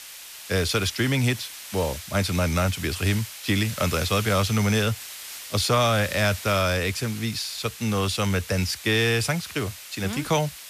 Så er der Streaming Hit, hvor Minds of 99, Tobias Rahim, Jilly og Andreas er også nomineret. Og så er der eksempelvis sådan noget som danske sangskriver, Tina mm. Dikov.